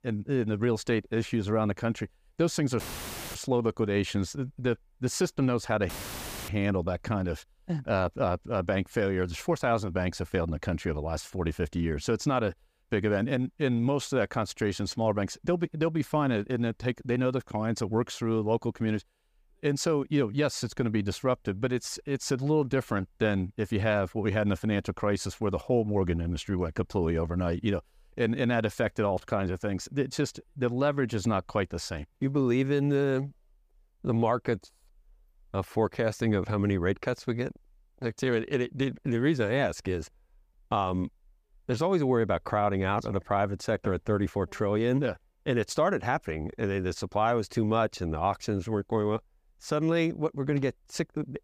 and, and the real estate issues around the country. Those things are slow liquidations the, the the system knows how to handle that kind of uh, uh, uh, bank failure there's 4 thousand banks have failed in the country over the last 40 50 years so it's not a big event and in most of that concentration of smaller banks they'll be they'll be fine and they take they know the clients it works through local communities and so you know yes it's going to be disruptive but it's it's a little different than if you have what we had in the financial crisis where the whole Morgan industry went completely overnight you know and, and that affected all kinds of things it's just the leverage is not quite the same you believe in the the markets, uh, forecasting of how many rate cuts we get next like, it, and it, it, the reason I ask is, um, there's always a worry about crowding out Sorry. of the private sector at thirty-four trillion, yeah. and it started happening, and the supply was too much, and the auctions weren't going well. Suddenly, what we're going to get? Six,